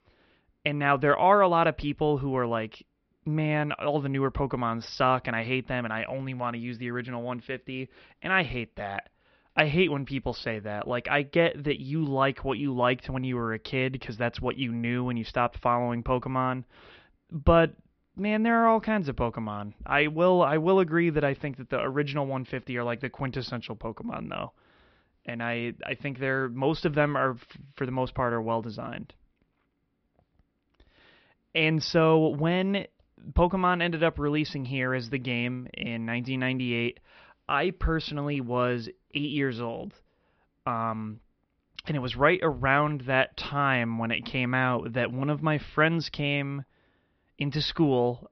And now there are a lot of people who are like, "Man, all the newer Pokémon suck and I hate them and I only want to use the original 150." And I hate that. I hate when people say that. Like, I get that you like what you liked when you were a kid cuz that's what you knew when you stopped following Pokémon. But man, there are all kinds of Pokémon. I will I will agree that I think that the original 150 are like the quintessential Pokémon though. And I I think they're, most of them are for the most part are well designed. And so when Pokemon ended up releasing here as the game in 1998, I personally was eight years old. Um, and it was right around that time when it came out that one of my friends came into school